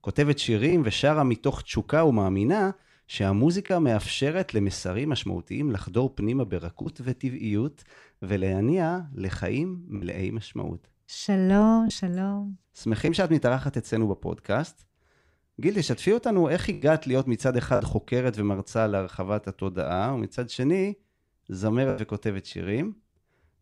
כותבת שירים ושרה מתוך תשוקה ומאמינה שהמוזיקה מאפשרת למסרים משמעותיים לחדור פנימה ברכות וטבעיות ולהניע לחיים מלאי משמעות. שלום, שלום. שמחים שאת מתארחת אצלנו בפודקאסט. גיל, תשתפי אותנו איך הגעת להיות מצד אחד חוקרת ומרצה להרחבת התודעה, ומצד שני, זמרת וכותבת שירים.